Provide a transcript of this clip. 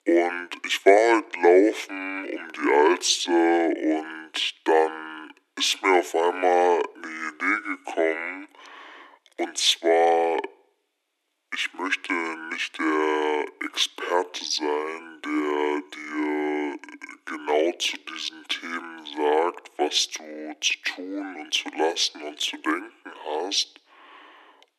Und ich war heute laufen um die Alster und dann ist mir auf einmal eine Idee gekommen. Und zwar, ich möchte nicht der Experte sein, der dir genau zu diesen Themen sagt, was du zu tun und zu lassen und zu denken hast